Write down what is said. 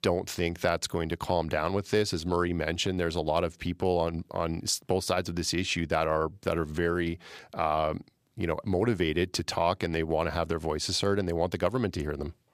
don't think that's going to calm down with this. As Murray mentioned, there's a lot of people on on both sides of this issue that are that are very uh, you know motivated to talk, and they want to have their voices heard, and they want the government to hear them.